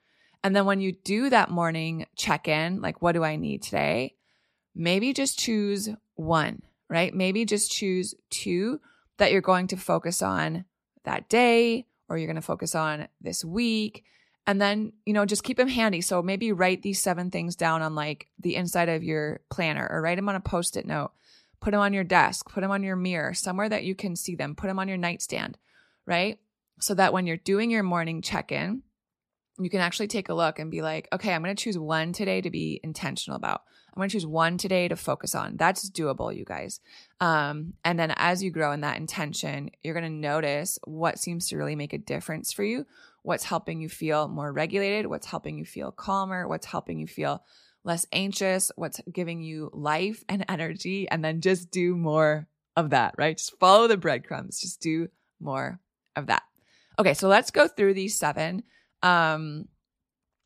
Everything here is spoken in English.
And then when you do that morning check in, like, what do I need today? Maybe just choose one, right? Maybe just choose two that you're going to focus on that day or you're going to focus on this week. And then, you know, just keep them handy. So maybe write these seven things down on like the inside of your planner or write them on a post it note. Put them on your desk, put them on your mirror, somewhere that you can see them, put them on your nightstand. Right? So that when you're doing your morning check in, you can actually take a look and be like, okay, I'm going to choose one today to be intentional about. I'm going to choose one today to focus on. That's doable, you guys. Um, and then as you grow in that intention, you're going to notice what seems to really make a difference for you, what's helping you feel more regulated, what's helping you feel calmer, what's helping you feel less anxious, what's giving you life and energy. And then just do more of that, right? Just follow the breadcrumbs, just do more. Of that. Okay, so let's go through these seven. Um,